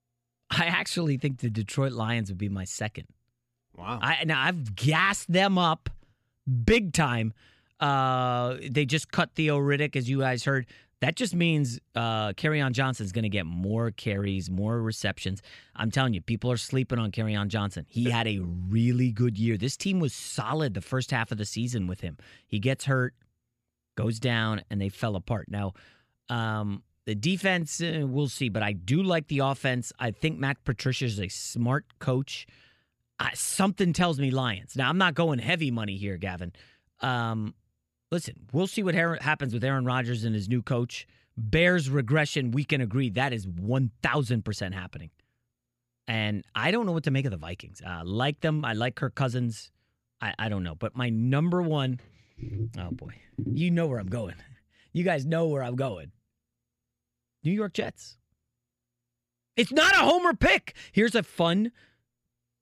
I actually think the Detroit Lions would be my second. Wow. I, now, I've gassed them up big time. Uh, they just cut Theo Riddick, as you guys heard. That just means Carry uh, Johnson is going to get more carries, more receptions. I'm telling you, people are sleeping on on Johnson. He had a really good year. This team was solid the first half of the season with him. He gets hurt. Goes down and they fell apart. Now, um, the defense, uh, we'll see, but I do like the offense. I think Mac Patricia is a smart coach. Uh, something tells me Lions. Now, I'm not going heavy money here, Gavin. Um, listen, we'll see what happens with Aaron Rodgers and his new coach. Bears regression, we can agree that is 1000% happening. And I don't know what to make of the Vikings. I uh, like them. I like Kirk Cousins. I, I don't know, but my number one. Oh, boy. You know where I'm going. You guys know where I'm going. New York Jets. It's not a homer pick. Here's a fun,